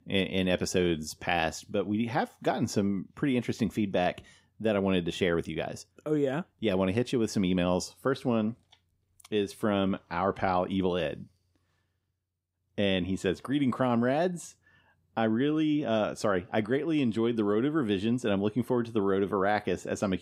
in, in episodes past, but we have gotten some pretty interesting feedback that I wanted to share with you guys. Oh yeah, yeah. I want to hit you with some emails. First one. Is from our pal Evil Ed. And he says, Greeting, comrades. I really, uh, sorry, I greatly enjoyed the Road of Revisions and I'm looking forward to the Road of Arrakis as I'm a